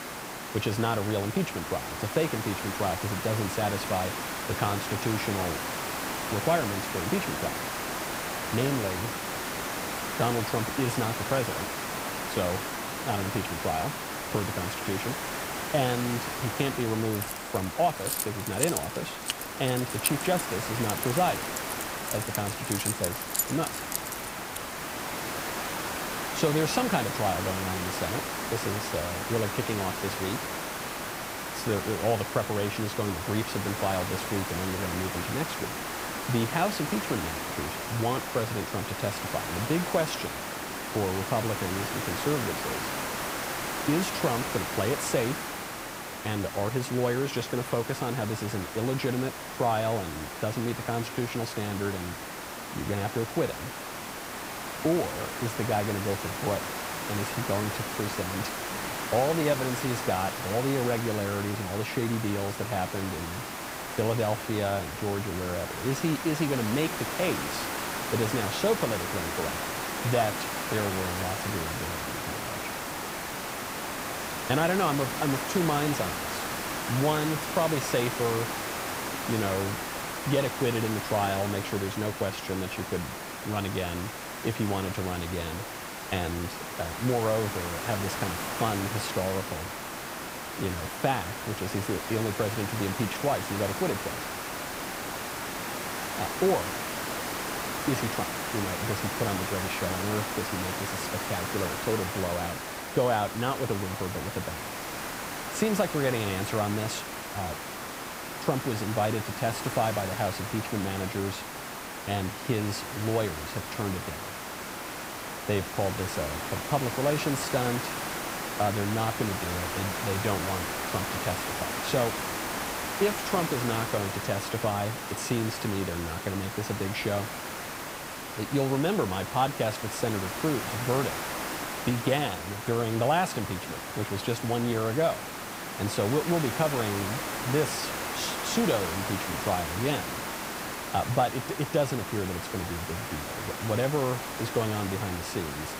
which is not a real impeachment trial. It's a fake impeachment trial because it doesn't satisfy the constitutional requirements for impeachment trials. Namely, Donald Trump is not the president, so not an impeachment trial per the Constitution. And he can't be removed from office because he's not in office. And the Chief Justice is not presiding. As the Constitution says, he must. So there's some kind of trial going on in the Senate. This is uh, really kicking off this week. So all the preparation is going. The briefs have been filed this week, and then we're going to move into next week. The House impeachment managers want President Trump to testify. And the big question for Republicans and conservatives is is Trump going to play it safe? And are his lawyers just going to focus on how this is an illegitimate trial and doesn't meet the constitutional standard and you're going to have to acquit him? Or is the guy going to go for broke and is he going to present all the evidence he's got of all the irregularities and all the shady deals that happened in Philadelphia and Georgia, wherever? Is he, is he going to make the case that is now so politically incorrect that there were lots of irregularities in the election? And I don't know I'm of, I'm of two minds on this. One it's probably safer, you know, get acquitted in the trial, make sure there's no question that you could run again if he wanted to run again and uh, moreover have this kind of fun historical you know fact, which is he's the only president to be impeached twice and he got acquitted twice. Uh, or is he Trump? You know, does he put on the greatest show on earth? Does he make this a spectacular, a total blowout? Go out not with a whimper but with a bang. Seems like we're getting an answer on this. Uh, Trump was invited to testify by the House impeachment managers, and his lawyers have turned it down. They've called this a p- public relations stunt. Uh, they're not going to do it. They they don't want Trump to testify. So if Trump is not going to testify, it seems to me they're not going to make this a big show. You'll remember my podcast with Senator Cruz, Verdict, began during the last impeachment, which was just one year ago. And so we'll, we'll be covering this pseudo impeachment trial again. Uh, but it, it doesn't appear that it's going to be a big deal. Wh- whatever is going on behind the scenes,